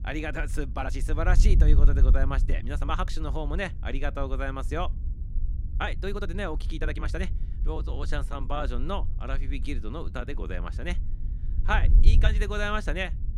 ありがた素晴らしい素晴らしいということでございまして皆様拍手の方もねありがとうございますよはいということでねお聴きいただきましたねローズオーシャンさんバージョンのアラフィビギルドの歌でございましたねはいいい感じでございましたね